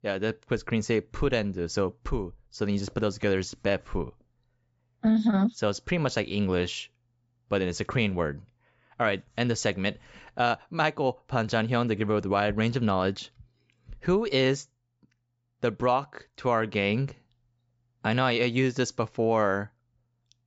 yeah that screen say put and so poo so then you just put those together as be poo Mm-hmm. So it's pretty much like English, but then it's a Korean word. Alright, end the segment. Uh Michael Panjan the giver with a wide range of knowledge. Who is the Brock to our gang? I know I used this before. Uh,